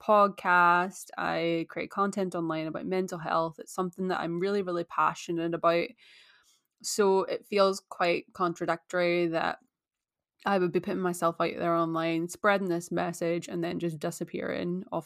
podcast, I create content online about mental health. It's something that I'm really, really passionate about. So it feels quite contradictory that. I would be putting myself out there online, spreading this message, and then just disappearing off